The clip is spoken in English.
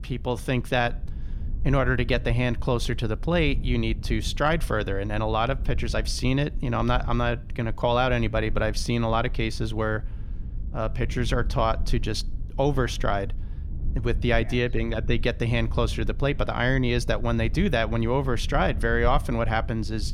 people think that in order to get the hand closer to the plate you need to stride further and, and a lot of pitchers i've seen it you know i'm not, I'm not going to call out anybody but i've seen a lot of cases where uh, pitchers are taught to just overstride with the idea yeah, being sure. that they get the hand closer to the plate but the irony is that when they do that when you overstride very often what happens is